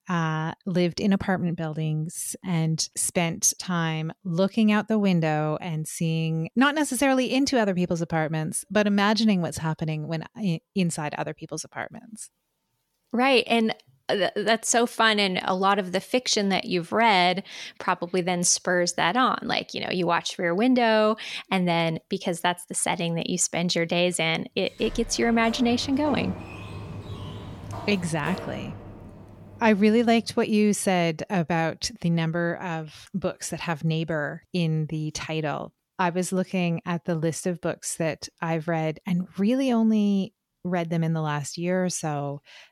uh, lived in apartment buildings and spent time looking out the window and seeing not necessarily into other people's apartments but imagining what's happening when in, inside other people's apartments right and that's so fun. And a lot of the fiction that you've read probably then spurs that on. Like, you know, you watch Rear Window, and then because that's the setting that you spend your days in, it, it gets your imagination going. Exactly. I really liked what you said about the number of books that have Neighbor in the title. I was looking at the list of books that I've read, and really only read them in the last year or so